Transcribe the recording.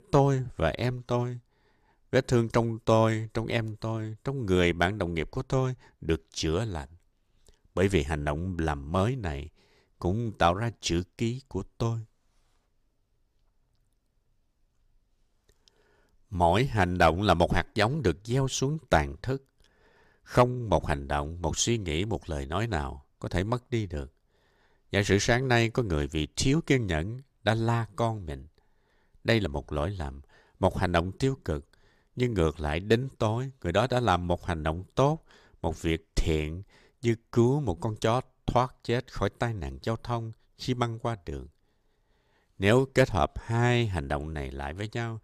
tôi và em tôi vết thương trong tôi trong em tôi trong người bạn đồng nghiệp của tôi được chữa lành bởi vì hành động làm mới này cũng tạo ra chữ ký của tôi mỗi hành động là một hạt giống được gieo xuống tàn thức không một hành động một suy nghĩ một lời nói nào có thể mất đi được giả sử sáng nay có người vì thiếu kiên nhẫn đã la con mình đây là một lỗi lầm một hành động tiêu cực nhưng ngược lại đến tối người đó đã làm một hành động tốt một việc thiện như cứu một con chó thoát chết khỏi tai nạn giao thông khi băng qua đường nếu kết hợp hai hành động này lại với nhau